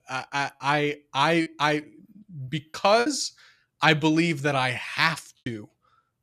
I I I I because I believe that I have to